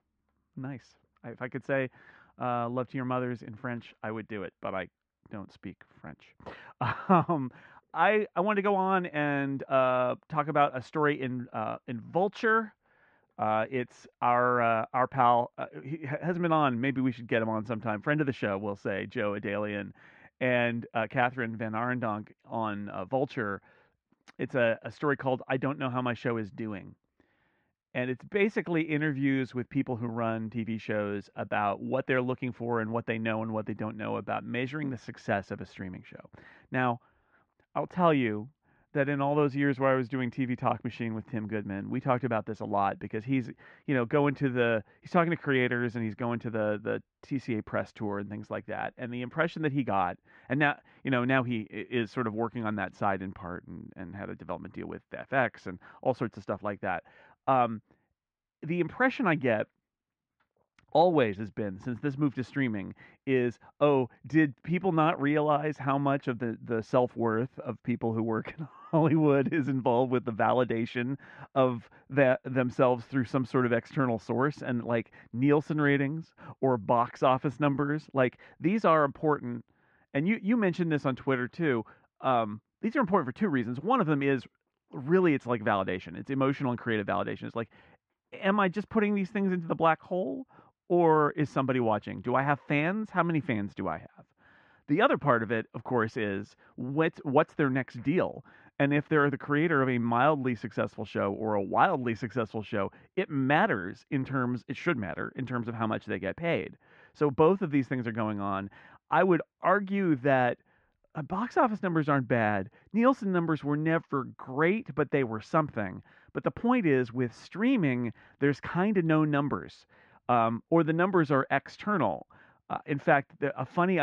nice I, if i could say uh love to your mothers in french i would do it but i don't speak french um, i i wanted to go on and uh, talk about a story in uh, in vulture uh, it's our uh, our pal uh, he hasn't been on maybe we should get him on sometime friend of the show we'll say joe adalian and uh Catherine van arendonk on uh, vulture it's a, a story called i don't know how my show is doing and it's basically interviews with people who run TV shows about what they're looking for and what they know and what they don't know about measuring the success of a streaming show. Now, I'll tell you. That in all those years where I was doing TV Talk Machine with Tim Goodman, we talked about this a lot because he's, you know, going to the he's talking to creators and he's going to the the TCA press tour and things like that. And the impression that he got, and now you know, now he is sort of working on that side in part and, and had a development deal with FX and all sorts of stuff like that. Um, the impression I get always has been since this move to streaming is oh, did people not realize how much of the, the self-worth of people who work in Hollywood is involved with the validation of that themselves through some sort of external source and like Nielsen ratings or box office numbers. Like these are important and you you mentioned this on Twitter too. Um, these are important for two reasons. One of them is really it's like validation. It's emotional and creative validation. It's like, am I just putting these things into the black hole? Or is somebody watching? Do I have fans? How many fans do I have? The other part of it, of course, is what's, what's their next deal? And if they're the creator of a mildly successful show or a wildly successful show, it matters in terms, it should matter in terms of how much they get paid. So both of these things are going on. I would argue that box office numbers aren't bad. Nielsen numbers were never great, but they were something. But the point is with streaming, there's kind of no numbers. Um, or the numbers are external. Uh, in fact, the, a funny